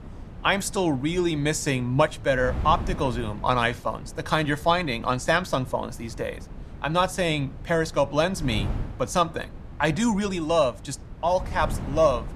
I'm still really missing much better optical zoom on iPhones, the kind you're finding on Samsung phones these days. I'm not saying Periscope lends me, but something. I do really love, just all caps love,